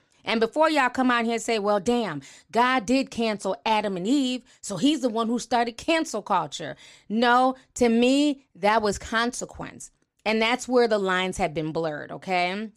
And before y'all come out here and say, "Well, damn. God did cancel Adam and Eve, so he's the one who started cancel culture." No, to me, that was consequence. And that's where the lines have been blurred, okay?